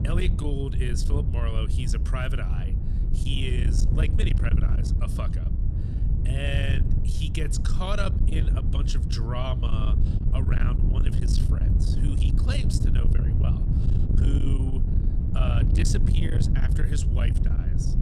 elliot gould is philip marlowe he's a private eye he is like many private eyes a fuck up and he gets caught up in a bunch of drama around one of his friends who he claims to know very well who uh disappears after his wife dies